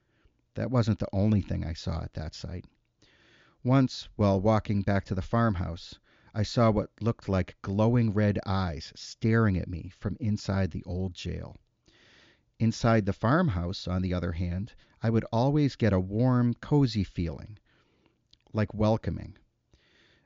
That wasn't the only thing I saw at that site. Once, while walking back to the farmhouse, I saw what looked like glowing red eyes staring at me from inside the old jail. Inside the farmhouse, on the other hand, I would always get a warm, cozy feeling, like welcoming.